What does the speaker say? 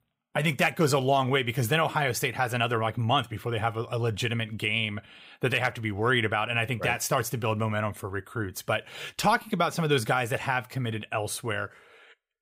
I think that goes a long way because then Ohio State has another like month before they have a, a legitimate game that they have to be worried about. And I think right. that starts to build momentum for recruits. But talking about some of those guys that have committed elsewhere,